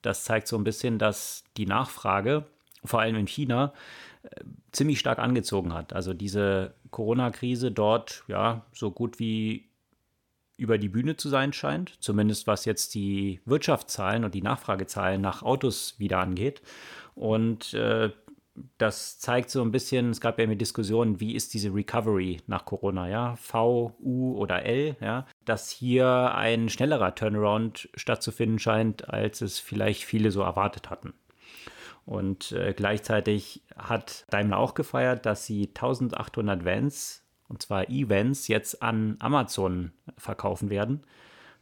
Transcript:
das zeigt so ein bisschen, dass die Nachfrage, vor allem in China, ziemlich stark angezogen hat. Also diese Corona-Krise dort ja so gut wie über die Bühne zu sein scheint. Zumindest was jetzt die Wirtschaftszahlen und die Nachfragezahlen nach Autos wieder angeht. Und äh, das zeigt so ein bisschen, es gab ja eine Diskussion, wie ist diese Recovery nach Corona, ja, V, U oder L, ja? dass hier ein schnellerer Turnaround stattzufinden scheint, als es vielleicht viele so erwartet hatten. Und äh, gleichzeitig hat Daimler auch gefeiert, dass sie 1800 Vans, und zwar E-Vans, jetzt an Amazon verkaufen werden